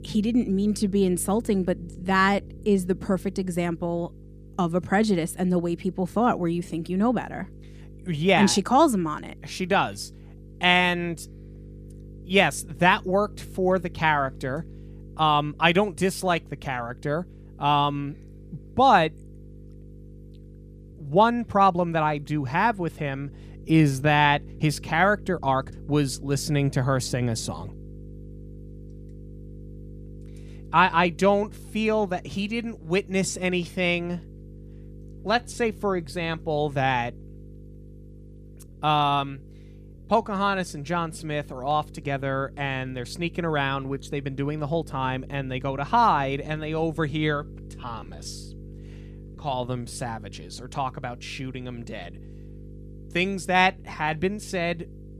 he didn't mean to be insulting but that is the perfect example of a prejudice and the way people thought where you think you know better yeah and she calls him on it she does and yes that worked for the character um I don't dislike the character um but one problem that I do have with him is that his character arc was listening to her sing a song. I, I don't feel that he didn't witness anything. Let's say, for example, that um, Pocahontas and John Smith are off together and they're sneaking around, which they've been doing the whole time, and they go to hide and they overhear. Thomas call them savages or talk about shooting them dead things that had been said